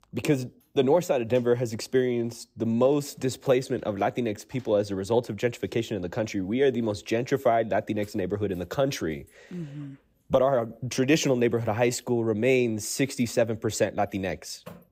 because the north side of denver has experienced the most displacement of latinx people as a result of gentrification in the country we are the most gentrified latinx neighborhood in the country mm-hmm. But our traditional neighborhood of high school remains 67% Latinx,